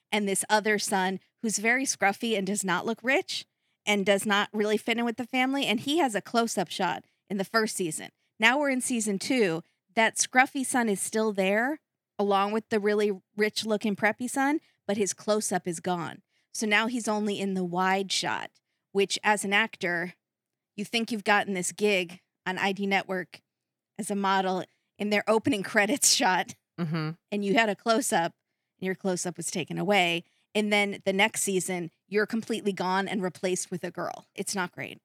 and this other son who's very scruffy and does not look rich and does not really fit in with the family and he has a close up shot in the first season. Now we're in season 2, that scruffy son is still there along with the really rich looking preppy son, but his close up is gone. So now he's only in the wide shot, which as an actor you think you've gotten this gig on ID network as a model in their opening credits shot, mm-hmm. and you had a close up, and your close up was taken away. And then the next season, you're completely gone and replaced with a girl. It's not great.